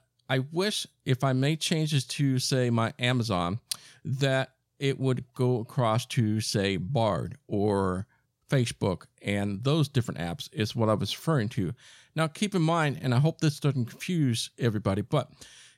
I wish if I made changes to say my Amazon, that it would go across to say Bard or Facebook and those different apps is what I was referring to. Now keep in mind, and I hope this doesn't confuse everybody, but